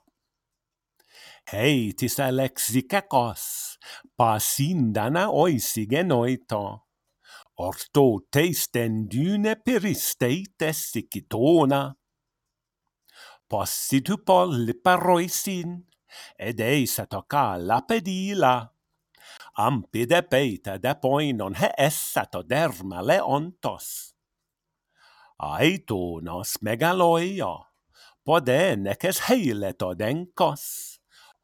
Hei tis Alexi orto teisten dune peristeit essicitona. Possitu pol edeisä paroisin, ed Ampide pedila. poinon he essat o derma leontos. ontos. Aetonos megaloio, pode neces